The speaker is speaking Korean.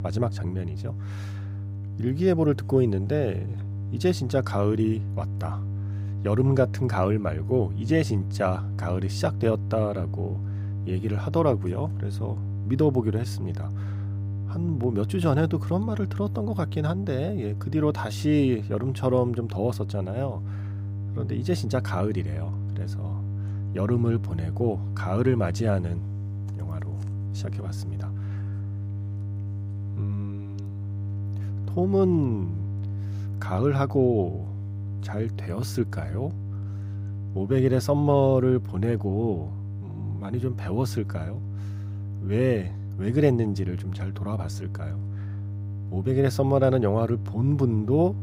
마지막 장면이죠 일기예보를 듣고 있는데 이제 진짜 가을이 왔다. 여름 같은 가을 말고 이제 진짜 가을이 시작되었다라고 얘기를 하더라고요. 그래서 믿어보기로 했습니다. 한뭐몇주 전에도 그런 말을 들었던 것 같긴 한데 예, 그 뒤로 다시 여름처럼 좀 더웠었잖아요. 그런데 이제 진짜 가을이래요. 그래서 여름을 보내고 가을을 맞이하는 영화로 시작해봤습니다. 음. 톰은 가을하고 잘 되었을까요? 500일의 썸머를 보내고 많이 좀 배웠을까요? 왜왜 왜 그랬는지를 좀잘 돌아봤을까요? 500일의 썸머라는 영화를 본 분도